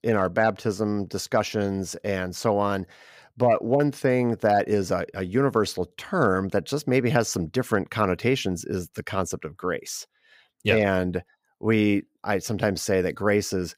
in our baptism discussions and so on. But one thing that is a, a universal term that just maybe has some different connotations is the concept of grace. Yeah. And we I sometimes say that grace is